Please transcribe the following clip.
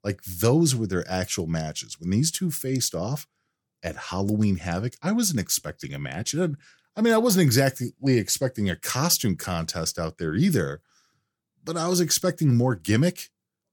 Like those were their actual matches. When these two faced off at Halloween Havoc, I wasn't expecting a match. I mean, I wasn't exactly expecting a costume contest out there either, but I was expecting more gimmick,